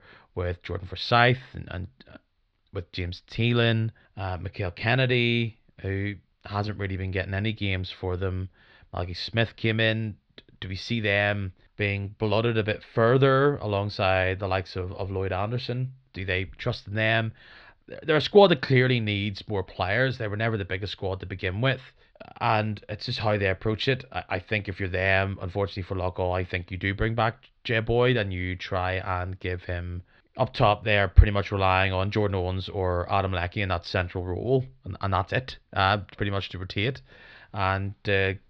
with Jordan Forsyth and, and with James Thielen. Uh, Mikhail Kennedy, who hasn't really been getting any games for them. Malgie Smith came in. Do we see them being blooded a bit further alongside the likes of, of Lloyd Anderson? Do they trust in them? They're a squad that clearly needs more players. They were never the biggest squad to begin with. And it's just how they approach it. I think if you're them, unfortunately for Lockall, I think you do bring back Jay Boyd and you try and give him up top They are pretty much relying on Jordan Owens or Adam Leckie in that central role. And, and that's it. Uh, pretty much to rotate and